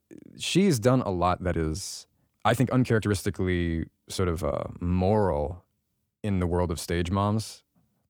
she's done a lot that is i think uncharacteristically sort of uh, moral in the world of stage moms